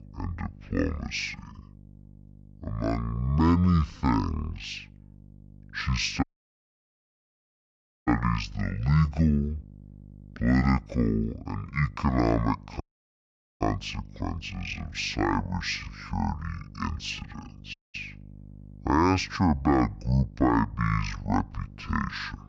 and diplomacy among many things she studies the legal political and economic consequences of cybersecurity incidents i asked her about group ib's reputation.